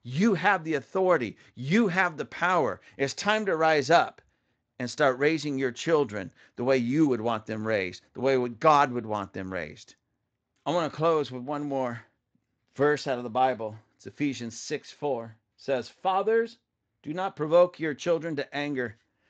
You have the authority, you have the power. It's time to rise up and start raising your children the way you would want them raised the way god would want them raised i want to close with one more verse out of the bible it's ephesians 6 4 it says fathers do not provoke your children to anger